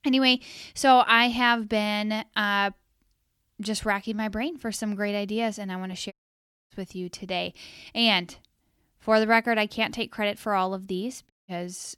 anyway so i have been uh, just racking my brain for some great ideas and i want to share those with you today and for the record, I can't take credit for all of these because